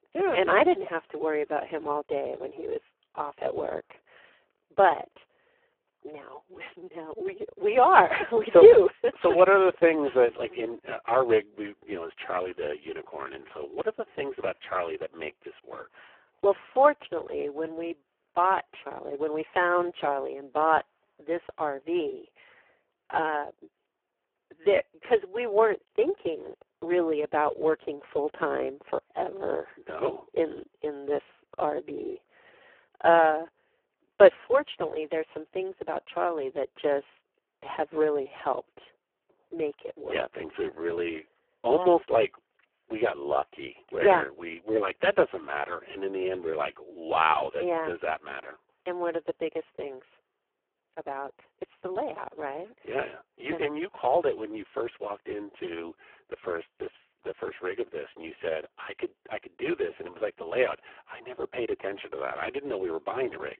Yeah. And I didn't have to worry about him all day when he was off at work. But now now we we are we so, do so what are the things that like in our rig we you know is Charlie the unicorn and so what are the things about Charlie that make this work well fortunately when we bought Charlie when we found Charlie and bought this RV um uh, cuz we weren't thinking really about working full time forever no in in this RV uh but fortunately there's some things about Charlie that just have really helped make it work. Yeah, things we really almost like we got lucky where yeah. we were like, That doesn't matter and in the end we're like, Wow, that yeah. does that matter? And what are the biggest things? about it's the layout right. yeah, yeah. you, you know. and you called it when you first walked into the first this the first rig of this and you said i could i could do this and it was like the layout i never paid attention to that i didn't know we were buying a